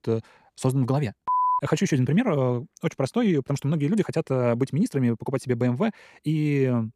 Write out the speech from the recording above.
создан в голове. Я хочу еще один пример. Очень простой, потому что многие люди хотят быть министрами, покупать себе BMW и